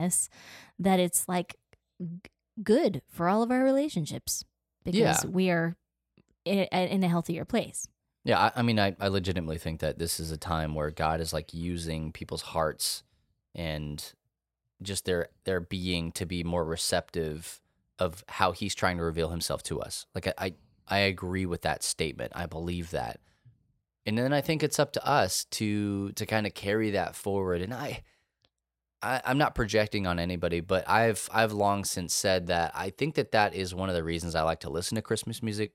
that it's like g- good for all of our relationships because yeah. we are in a healthier place yeah i, I mean I, I legitimately think that this is a time where god is like using people's hearts and just their their being to be more receptive of how he's trying to reveal himself to us like i i, I agree with that statement i believe that and then i think it's up to us to to kind of carry that forward and i I, i'm not projecting on anybody but i've I've long since said that i think that that is one of the reasons i like to listen to christmas music